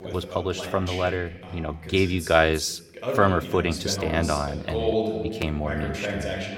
that was published from the letter, you know, gave you guys firmer footing to stand on and it became more mainstream,